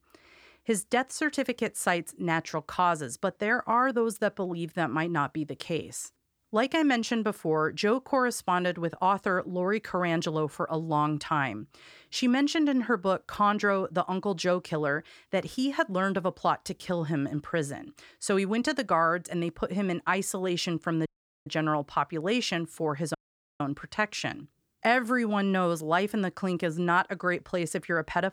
His death certificate cites natural causes but there are those that believe that might not be the case like I mentioned before, Joe corresponded with author Lori Carangelo for a long time. She mentioned in her book, Condro, the Uncle Joe Killer, that he had learned of a plot to kill him in prison. So he went to the guards and they put him in isolation from the general population for his own protection. Everyone knows life in the clink is not a great place if you're a